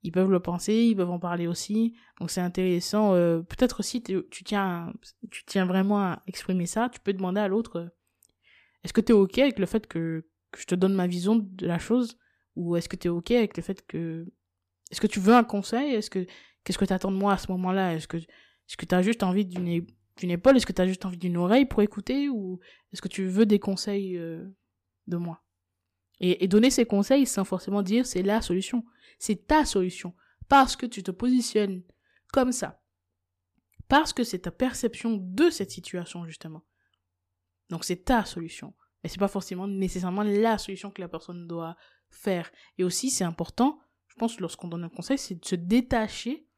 Ils peuvent le penser, ils peuvent en parler aussi. Donc c'est intéressant. Euh, peut-être si tu, tu tiens tu tiens vraiment à exprimer ça. Tu peux demander à l'autre, euh, est-ce que tu es OK avec le fait que, que je te donne ma vision de la chose Ou est-ce que tu es OK avec le fait que... Est-ce que tu veux un conseil Est-ce que Qu'est-ce que tu attends de moi à ce moment-là Est-ce que est-ce que tu as juste envie d'une, é- d'une épaule Est-ce que tu as juste envie d'une oreille pour écouter Ou est-ce que tu veux des conseils euh, de moi et donner ses conseils sans forcément dire c'est la solution. C'est ta solution. Parce que tu te positionnes comme ça. Parce que c'est ta perception de cette situation, justement. Donc c'est ta solution. mais c'est pas forcément nécessairement la solution que la personne doit faire. Et aussi, c'est important, je pense, lorsqu'on donne un conseil, c'est de se détacher